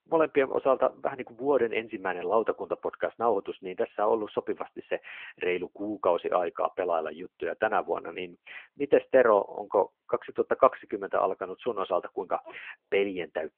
molempien osalta vähän niin kuin vuoden ensimmäinen lautakuntapodcast-nauhoitus, niin tässä on ollut sopivasti se reilu kuukausi aikaa pelailla juttuja tänä vuonna, niin miten Tero, onko 2020 alkanut sun osalta kuinka pelien